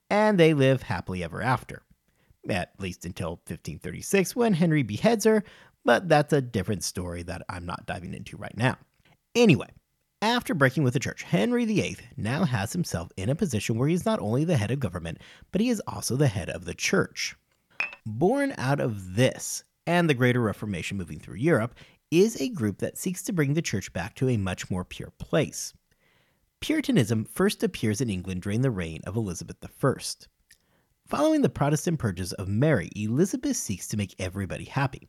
and they live happily ever after at least until 1536 when henry beheads her but that's a different story that i'm not diving into right now anyway after breaking with the church henry viii now has himself in a position where he's not only the head of government but he is also the head of the church. born out of this and the greater reformation moving through europe. Is a group that seeks to bring the church back to a much more pure place. Puritanism first appears in England during the reign of Elizabeth I. Following the Protestant purges of Mary, Elizabeth seeks to make everybody happy.